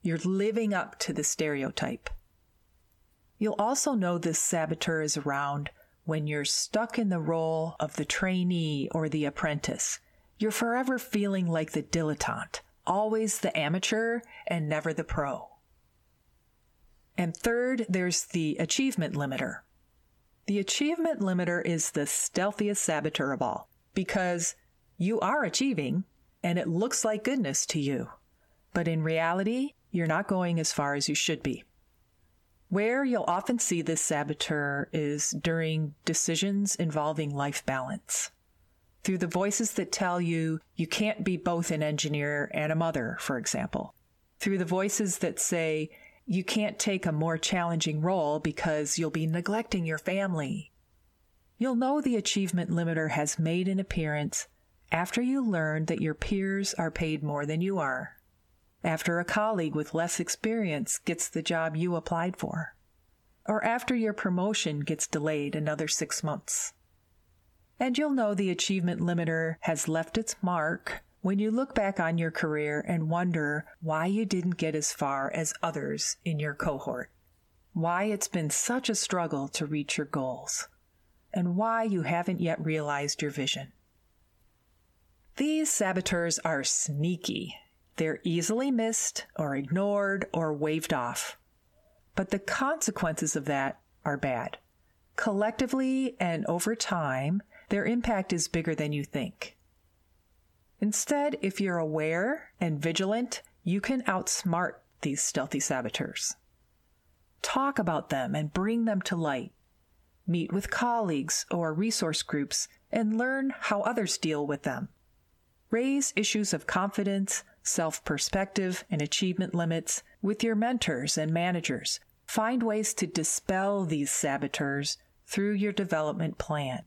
You're living up to the stereotype. You'll also know this saboteur is around when you're stuck in the role of the trainee or the apprentice. You're forever feeling like the dilettante, always the amateur and never the pro. And third, there's the achievement limiter. The achievement limiter is the stealthiest saboteur of all because you are achieving. And it looks like goodness to you, but in reality, you're not going as far as you should be. Where you'll often see this saboteur is during decisions involving life balance. Through the voices that tell you, you can't be both an engineer and a mother, for example. Through the voices that say, you can't take a more challenging role because you'll be neglecting your family. You'll know the achievement limiter has made an appearance. After you learn that your peers are paid more than you are. After a colleague with less experience gets the job you applied for. Or after your promotion gets delayed another six months. And you'll know the achievement limiter has left its mark when you look back on your career and wonder why you didn't get as far as others in your cohort. Why it's been such a struggle to reach your goals. And why you haven't yet realized your vision. These saboteurs are sneaky. They're easily missed or ignored or waved off. But the consequences of that are bad. Collectively and over time, their impact is bigger than you think. Instead, if you're aware and vigilant, you can outsmart these stealthy saboteurs. Talk about them and bring them to light. Meet with colleagues or resource groups and learn how others deal with them. Raise issues of confidence, self perspective, and achievement limits with your mentors and managers. Find ways to dispel these saboteurs through your development plan.